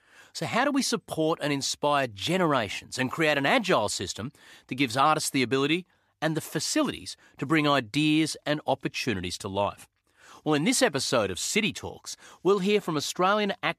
So how do we support and inspire generations and create an agile system that gives artists the ability and the facilities to bring ideas and opportunities to life? Well, in this episode of City Talks, we'll hear from Australian